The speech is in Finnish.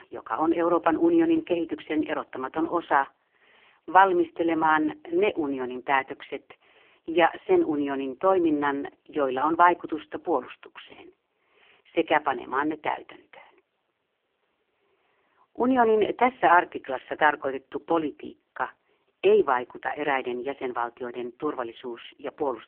joka on Euroopan unionin kehityksen erottamaton osa, valmistelemaan ne unionin päätökset ja sen unionin toiminnan, joilla on vaikutusta puolustukseen, sekä panemaan ne täytäntöön. Unionin tässä artiklassa tarkoitettu politiikka ei vaikuta eräiden jäsenvaltioiden turvallisuus- ja